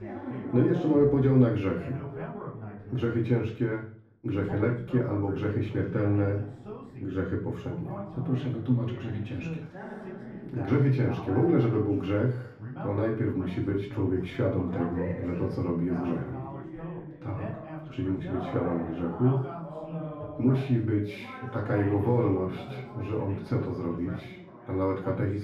No i jeszcze mamy podział na grzechy. Grzechy ciężkie, grzechy lekkie, albo grzechy śmiertelne, grzechy powszednie. To proszę wytłumaczyć grzechy ciężkie. Grzechy ciężkie. W ogóle, żeby był grzech, to najpierw musi być człowiek świadom tego, że to, co robi, jest grzechem. Tak. Czyli musi być świadomość grzechu, musi być taka jego wolność, że on chce to zrobić. Tam nawet